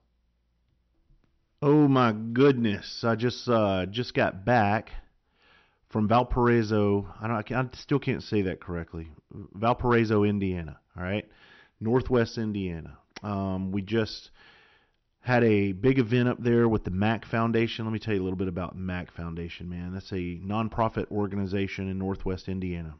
oh my goodness i just uh, just got back from valparaiso I, don't, I still can't say that correctly valparaiso indiana all right northwest indiana um, we just had a big event up there with the mac foundation let me tell you a little bit about mac foundation man that's a nonprofit organization in northwest indiana